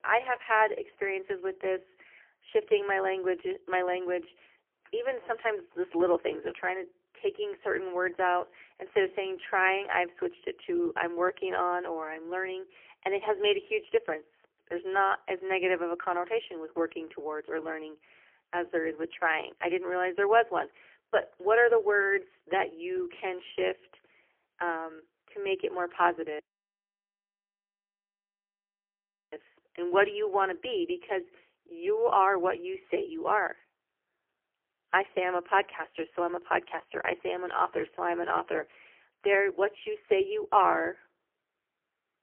I have had experiences with this shifting my language my language even sometimes just little things of trying to taking certain words out instead of saying trying I've switched it to I'm working on or I'm learning and it has made a huge difference there's not as negative of a connotation with working towards or learning as there is with trying, I didn't realize there was one. But what are the words that you can shift um, to make it more positive? And what do you want to be? Because you are what you say you are. I say I'm a podcaster, so I'm a podcaster. I say I'm an author, so I'm an author. They're what you say you are.